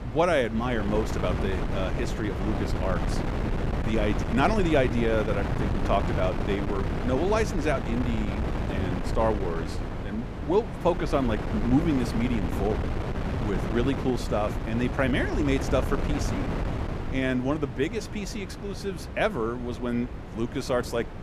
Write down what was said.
what i admire most about the uh, history of lucas arts the idea, not only the idea that i think we've talked about they were you no know, we'll license out indie and star wars and we'll focus on like moving this medium forward with really cool stuff and they primarily made stuff for pc and one of the biggest pc exclusives ever was when lucasarts like